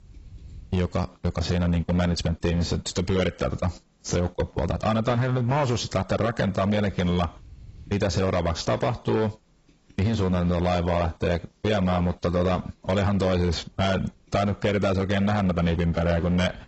joka, joka siinä niin kuin management-tiimissä että sitä pyörittää tätä, tätä joukkopuolta. Että annetaan heille nyt mahdollisuus lähteä rakentamaan mielenkiinnolla mitä seuraavaksi tapahtuu, mihin suuntaan laivaa lähtee viemään, mutta tota, olihan toi siis. mä en tainnut kertaisi oikein nähdä näitä nipin pelejä, kun ne